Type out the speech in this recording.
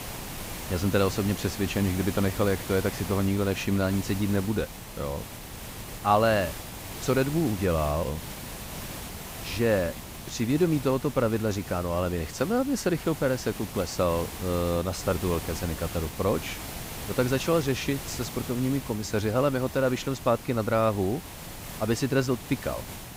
Já jsem teda osobně přesvědčen, že kdyby to nechali, jak to je, tak si toho nikdo nevšimne a nic dít nebude. Jo. Ale co Red Bull udělal, že při vědomí tohoto pravidla říká, no ale my nechceme, aby se Richel Peres jako klesal uh, na startu velké ceny Kataru. Proč? No tak začal řešit se sportovními komisaři, ale my ho teda vyšlem zpátky na dráhu, aby si trest odpikal.